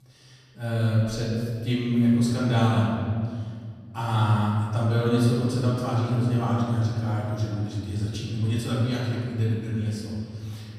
uh, před tím, jako skandálem. A tam bylo něco, on se tam tváří hrozně vážně a říká, jako, že důležité je začít, nebo něco takové, nějaké jako debilní heslo.